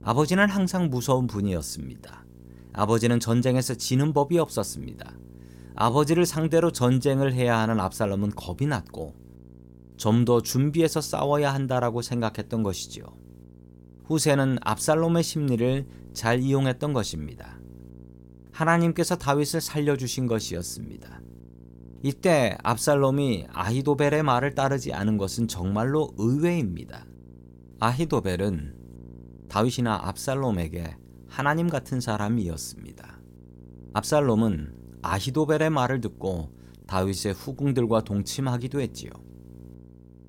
아버지는 항상 무서운 분이었습니다. 아버지는 전쟁에서 지는 법이 없었습니다. 아버지를 상대로 전쟁을 해야 하는 압살롬은 겁이 났고, 좀더 준비해서 싸워야 한다라고 생각했던 것이지요. 후세는 압살롬의 심리를 잘 이용했던 것입니다. 하나님께서 다윗을 살려주신 것이었습니다. 이때 압살롬이 아히도벨의 말을 따르지 않은 것은 정말로 의외입니다. 아히도벨은 다윗이나 압살롬에게 하나님 같은 사람이었습니다. 압살롬은 아히도벨의 말을 듣고 다윗의 후궁들과 동침하기도 했지요.